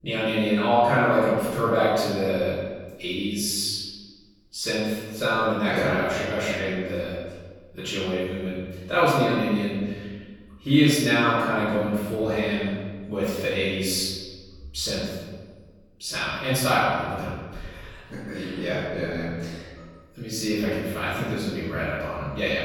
neon indian all kind of like a throwback to the 80s synth sound, and that yeah. kind of usher, ushered in the, the chill wave movement. That was Neon Indian. He is now kind of going full ham with the 80s synth sound and style. I mean, look at him. yeah, yeah, yeah. Let me see if I can find. I think there's a new write up on him. Yeah, yeah.